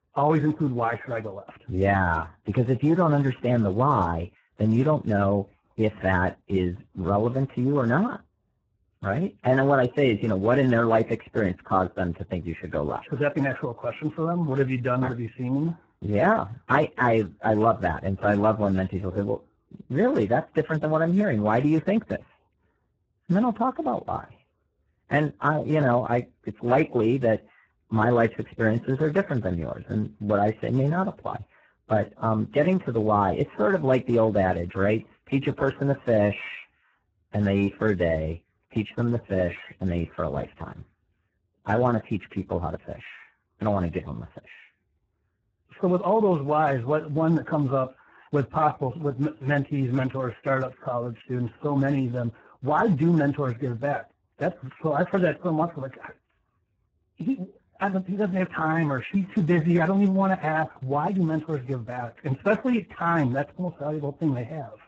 Always include why should I go left? Yeah, because if you don't understand the why, then you don't know if that is relevant to you or not, right? And then what I say is, you know, what in their life experience caused them to think you should go left? Should that be an actual question for them? What have you done? What have you seen? I, yeah, I, I, I love that. And so I love when mentees will say, well, really, that's different than what I'm hearing. Why do you think this? and then i'll talk about why and i you know i it's likely that my life's experiences are different than yours and what i say may not apply but um, getting to the why it's sort of like the old adage right teach a person to fish and they eat for a day teach them to fish and they eat for a lifetime i want to teach people how to fish i don't want to give them a fish so with all those why's, what one that comes up with possible with mentees, mentors, startups, college students, so many of them. Why do mentors give back? That's, so I've heard that so much. We're like, I, he, I don't, he doesn't have time, or she's too busy. I don't even want to ask. Why do mentors give back, and especially time? That's the most valuable thing they have.